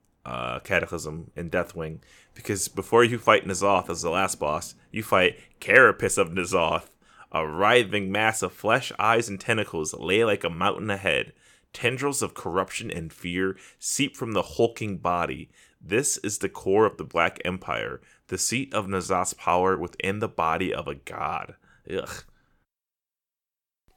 Uh, Cataclysm and Deathwing. Because before you fight Nazoth as the last boss, you fight Carapace of Nazoth. A writhing mass of flesh, eyes, and tentacles lay like a mountain ahead. Tendrils of corruption and fear seep from the hulking body. This is the core of the Black Empire, the seat of Nazoth's power within the body of a god. Ugh.